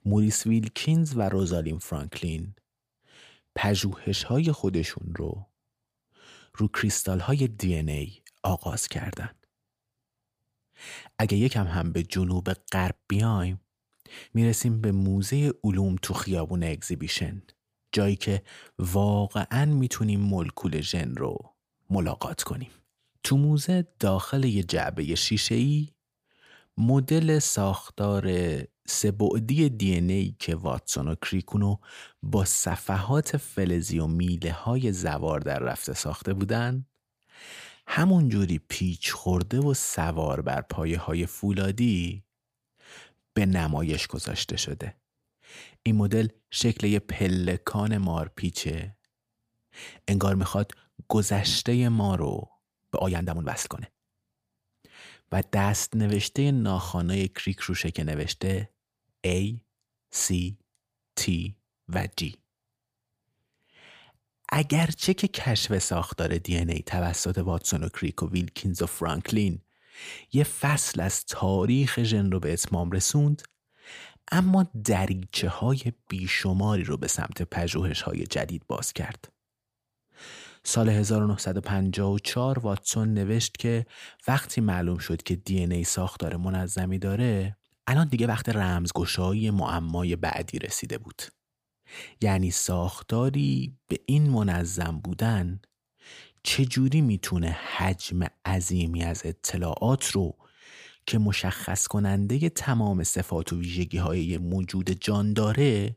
موریس ویلکینز و روزالین فرانکلین پجوهش های خودشون رو رو کریستال های دی ای آغاز کردن. اگه یکم هم, هم به جنوب غرب بیایم میرسیم به موزه علوم تو خیابون اگزیبیشن جایی که واقعا میتونیم ملکول ژن رو ملاقات کنیم تو موزه داخل یه جعبه شیشه ای مدل ساختار سبعدی دی ای که واتسون و کریکونو با صفحات فلزی و میله های زوار در رفته ساخته بودن همونجوری جوری پیچ خورده و سوار بر پایه های فولادی به نمایش گذاشته شده این مدل شکل یه پلکان مارپیچه انگار میخواد گذشته ما رو به آیندهمون وصل کنه و دست نوشته ناخانه کریک روشه که نوشته A, C, T و G اگرچه که کشف ساختار DNA ای توسط واتسون و کریک و ویلکینز و فرانکلین یه فصل از تاریخ ژن رو به اتمام رسوند اما دریچه های بیشماری رو به سمت پژوهش‌های های جدید باز کرد. سال 1954 واتسون نوشت که وقتی معلوم شد که DNA ساختار منظمی داره الان دیگه وقت رمزگشایی معمای بعدی رسیده بود. یعنی ساختاری به این منظم بودن چجوری میتونه حجم عظیمی از اطلاعات رو که مشخص کننده تمام صفات و ویژگی های موجود جان داره